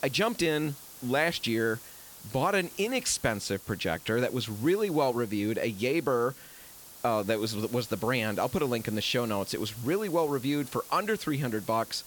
I jumped in last year, bought an inexpensive projector that was really well reviewed, a Yeber, uh, that was was the brand. I'll put a link in the show notes. It was really well reviewed for under three hundred bucks.